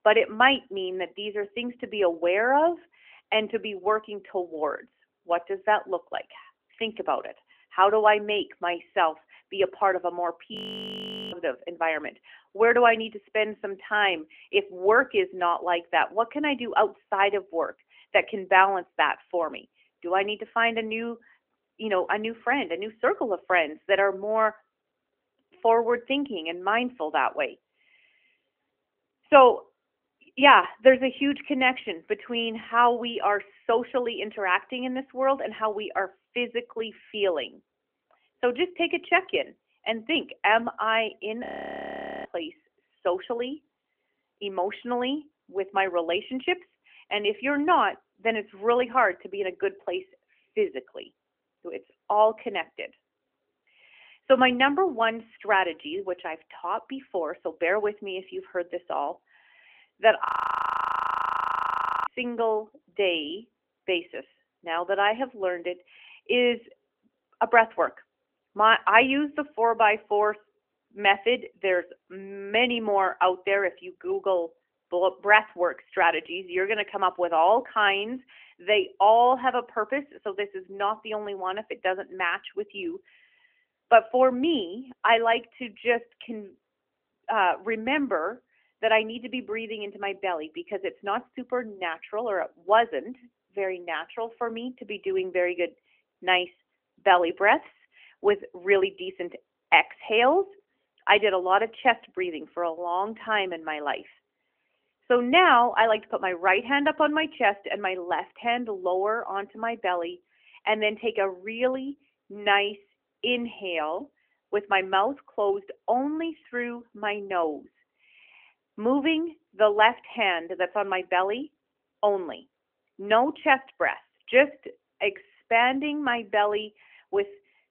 but it might mean that these are things to be aware of and to be working towards. What does that look like? Think about it. How do I make myself be a part of a more peaceful positive environment? Where do I need to spend some time? If work is not like that, what can I do outside of work that can balance that for me? Do I need to find a new, you know, a new friend, a new circle of friends that are more forward thinking and mindful that way? So, yeah, there's a huge connection between how we are socially interacting in this world and how we are physically feeling. So just take a check in and think Am I in place socially, emotionally, with my relationships? And if you're not, then it's really hard to be in a good place physically. It's all connected. So, my number one strategy, which I've taught before, so bear with me if you've heard this all that single day basis now that i have learned it is a breath work My, i use the 4 by 4 method there's many more out there if you google breath work strategies you're going to come up with all kinds they all have a purpose so this is not the only one if it doesn't match with you but for me i like to just can uh, remember that I need to be breathing into my belly because it's not super natural, or it wasn't very natural for me to be doing very good, nice belly breaths with really decent exhales. I did a lot of chest breathing for a long time in my life. So now I like to put my right hand up on my chest and my left hand lower onto my belly, and then take a really nice inhale with my mouth closed only through my nose. Moving the left hand that's on my belly only. No chest breath, just expanding my belly with